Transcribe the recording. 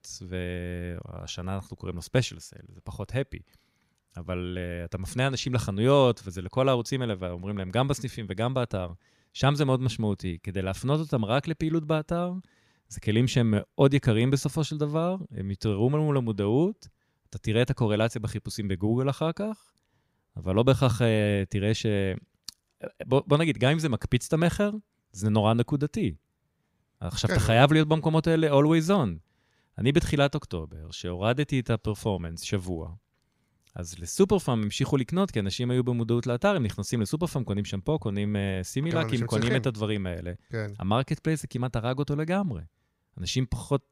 והשנה אנחנו קוראים לו ספיישל סל, זה פחות הפי. אבל אתה מפנה אנשים לחנויות, וזה לכל הערוצים האלה, ואומרים להם גם בסניפים וגם באתר. שם זה מאוד משמעותי. כדי להפנות אותם רק לפעילות באתר, זה כלים שהם מאוד יקרים בסופו של דבר, הם יתעררו מול המודעות, אתה תראה את הקורלציה בחיפושים בגוגל אחר כך, אבל לא בהכרח, תראה ש... בוא, בוא נגיד, גם אם זה מקפיץ את המכר, זה נורא נקודתי. עכשיו, כן. אתה חייב להיות במקומות האלה always on. אני בתחילת אוקטובר, שהורדתי את הפרפורמנס שבוע, אז לסופר פאם המשיכו לקנות, כי אנשים היו במודעות לאתר, הם נכנסים לסופר פאם, קונים שמפו, קונים uh, סימילאקים, קונים צריכים. את הדברים האלה. המרקט כן. פלייס זה כמעט הרג אותו לגמרי. אנשים פחות